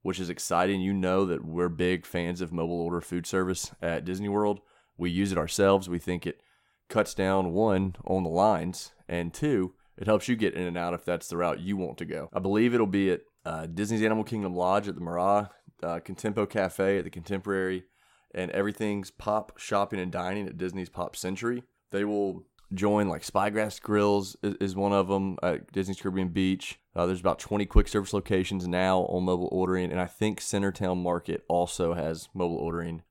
which is exciting. You know that we're big fans of mobile order food service at Disney World. We use it ourselves. We think it cuts down, one, on the lines, and two, it helps you get in and out if that's the route you want to go. I believe it'll be at uh, Disney's Animal Kingdom Lodge at the Marat, uh, Contempo Cafe at the Contemporary, and everything's pop shopping and dining at Disney's Pop Century. They will Join like Spygrass Grills is one of them at Disney's Caribbean Beach. Uh, there's about 20 quick service locations now on mobile ordering. And I think Centertown Market also has mobile ordering